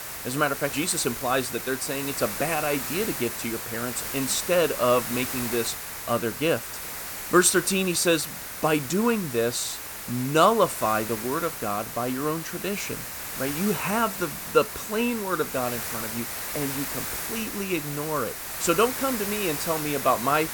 As a matter of fact, Jesus implies that they're saying it's a bad idea to give to your parents instead of making this other gift. Verse 13, he says, "By doing this, nullify the Word of God by your own tradition. right? You have the, the plain Word of God in front of you, and you completely ignore it. So don't come to me and tell me about my